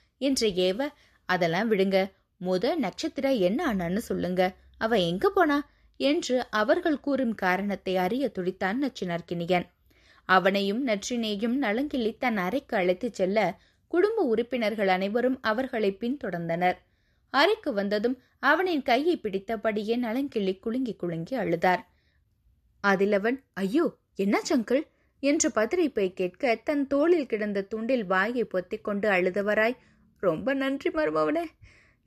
என்று ஏவ அதெல்லாம் விடுங்க முத நட்சத்திர என்ன ஆனான்னு சொல்லுங்க அவ எங்க போனா என்று அவர்கள் கூறும் காரணத்தை அறிய துடித்தான் நச்சினார் அவனையும் நற்றினேயும் நலங்கிள்ளி தன் அறைக்கு அழைத்துச் செல்ல குடும்ப உறுப்பினர்கள் அனைவரும் அவர்களை பின்தொடர்ந்தனர் அறைக்கு வந்ததும் அவனின் கையை பிடித்தபடியே நலங்கிள்ளி குலுங்கி குலுங்கி அழுதார் அதில் ஐயோ என்ன சங்கிள் என்று பதிரிப்பை கேட்க தன் தோளில் கிடந்த துண்டில் வாயை பொத்திக் கொண்டு அழுதவராய் ரொம்ப நன்றி மருமவனே